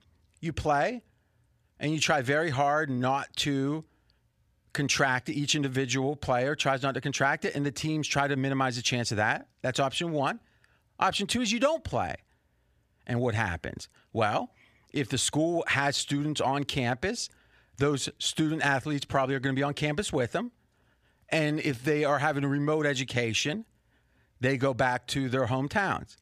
you play and you try very hard not to contract. Each individual player tries not to contract it, and the teams try to minimize the chance of that. That's option one. Option two is you don't play. And what happens? Well, if the school has students on campus, those student athletes probably are going to be on campus with them. And if they are having a remote education, they go back to their hometowns.